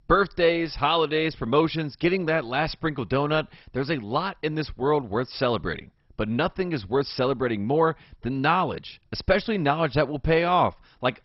Birthdays, holidays, promotions, getting that last sprinkle donut. There's a lot in this world worth celebrating. But nothing is worth celebrating more than knowledge, especially knowledge that will pay off, like